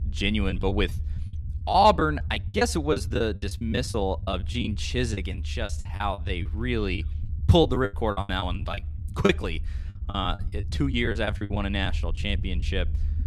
genuine. But with Auburn, I guess it was the dismissal of Gene Chizik and just how they really pulled the ripcord on that one. Like quickly, uh, two years after he won a national championship,